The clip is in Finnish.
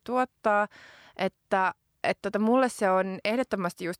tuottaa, että et tota, mulle se on ehdottomasti